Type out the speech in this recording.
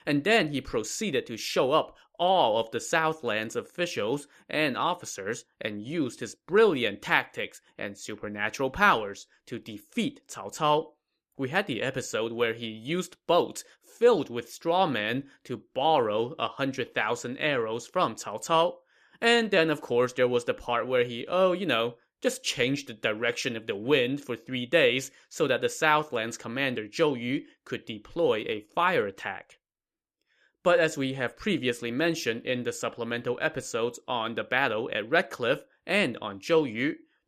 and then he proceeded to show up. All of the Southlands officials and officers, and used his brilliant tactics and supernatural powers to defeat Cao Cao. We had the episode where he used boats filled with straw men to borrow a hundred thousand arrows from Cao Cao. And then, of course, there was the part where he, oh, you know, just changed the direction of the wind for three days so that the Southlands commander Zhou Yu could deploy a fire attack. But as we have previously mentioned in the supplemental episodes on the battle at Redcliffe and on Zhou Yu,